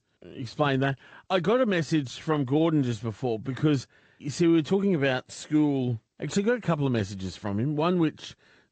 explain that. I got a message from Gordon just before because, you see, we were talking about school. Actually, I got a couple of messages from him. One which